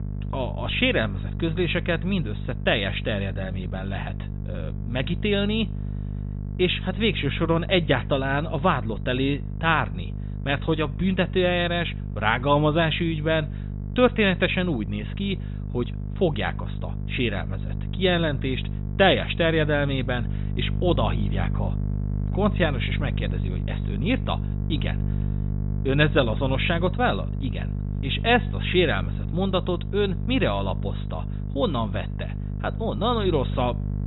A, a, sérelmezett közléseket mindössze teljes terjedelmében lehet ö, megítélni, és hát végső soron egyáltalán a vádlott elé tárni, mert hogy a büntetőeljárás rágalmazási ügyben történetesen úgy néz ki, hogy fogják azt a sérelmezett kijelentést teljes terjedelmében, és oda hívják a konciános, és megkérdezi, hogy ezt ön írta? Igen. Ön ezzel azonosságot vállal? Igen. És ezt a sérelmezett mondatot ön mire alapozta? Honnan vette? Hát onnan, hogy rossz a